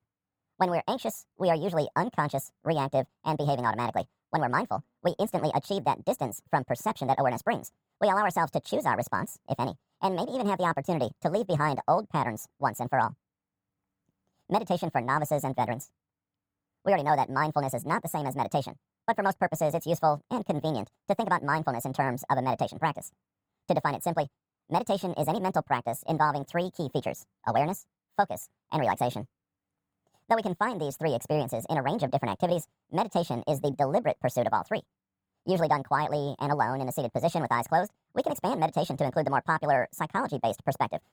when we're anxious we are usually unconscious reactive and behaving automatically when we're mindful we instantly achieve that distance from perception that awareness brings. We allow ourselves to choose our response, if any, and maybe even have the opportunity to leave behind old patterns once and for all. Meditation for Novices and Veterans We already know that mindfulness is not the same as meditation, but for most purposes, it's useful and convenient to think about mindfulness in terms of a meditation practice. To define it simply, meditation is any mental practice involving three key features awareness, focus, and relaxation. Though we can find these three experiences in a range of different activities, meditation is the deliberate pursuit of all three. Usually done quietly and alone in a seated position with eyes closed, we can expand meditation to include the more popular psychology based perspective